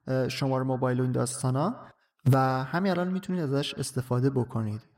شماره موبایل و این داستانا و همین الان میتونید ازش استفاده بکنید